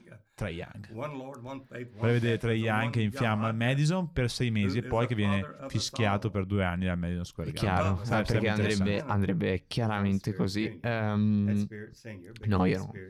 Trae Young. Vorrei vedere Trey Young che infiamma in al Madison per sei mesi e poi che viene fischiato per due anni dal Madison Square. Garden. È chiaro, Sare, ah, perché andrebbe, andrebbe chiaramente così. Um, no, io ero.